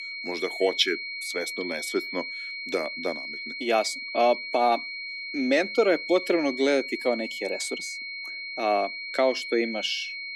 možda hoće svesno nesvesno da da nametne. Jasno. A, pa mentora je potrebno gledati kao neki resurs a, kao što imaš